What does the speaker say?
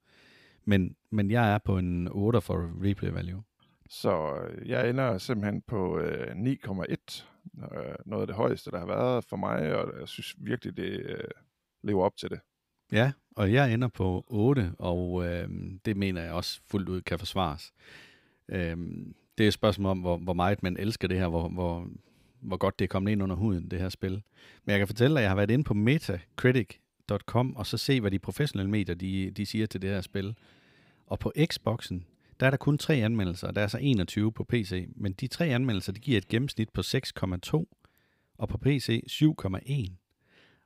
Men, men jeg er på en 8 for replay value. Så jeg ender simpelthen på 9,1. Noget af det højeste, der har været for mig, og jeg synes virkelig, det lever op til det. Ja, og jeg ender på 8, og det mener jeg også fuldt ud kan forsvares. Det er et spørgsmål om, hvor, hvor meget man elsker det her, hvor, hvor, hvor godt det er kommet ind under huden, det her spil. Men jeg kan fortælle at jeg har været inde på metacritic.com, og så se, hvad de professionelle medier, de, de siger til det her spil. Og på Xbox'en, der er der kun tre anmeldelser, der er så 21 på PC. Men de tre anmeldelser, de giver et gennemsnit på 6,2, og på PC